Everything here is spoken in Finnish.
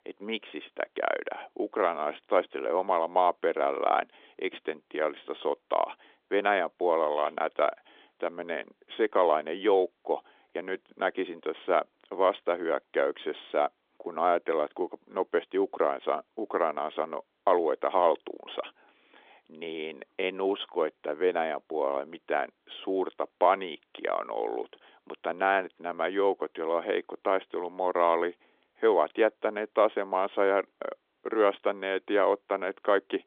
että miksi sitä käydään. Ukraina taistelee omalla maaperällään, ekstentiaalista sotaa. Venäjän puolella on näitä, tämmöinen sekalainen joukko. Ja nyt näkisin tässä vastahyökkäyksessä, kun ajatellaan, että kuinka nopeasti Ukraina on saanut alueita haltuunsa niin en usko, että Venäjän puolella mitään suurta paniikkia on ollut. Mutta näen, että nämä joukot, joilla on heikko taistelumoraali, he ovat jättäneet asemaansa ja ryöstäneet ja ottaneet kaikki